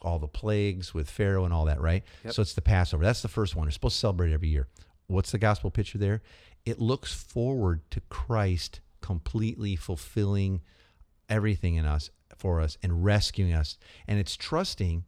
all the plagues with pharaoh and all that right yep. so it's the passover that's the first one they're supposed to celebrate every year what's the gospel picture there it looks forward to christ completely fulfilling everything in us for us and rescuing us and it's trusting